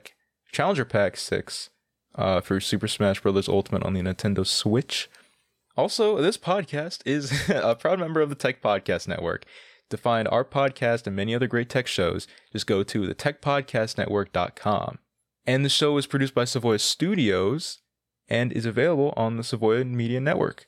Challenger Pack 6 uh, for Super Smash Bros. Ultimate on the Nintendo Switch. Also, this podcast is a proud member of the Tech Podcast Network. To find our podcast and many other great tech shows, just go to the TechPodcastNetwork.com. And the show is produced by Savoy Studios and is available on the Savoy Media Network.